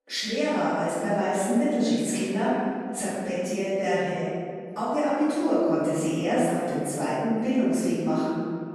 schwerer als bei weißen Mittelschichtskindern, sagt Bettel Berhe. Auch ihr Abitur konnte sie erst auf dem zweiten Bildungsweg machen.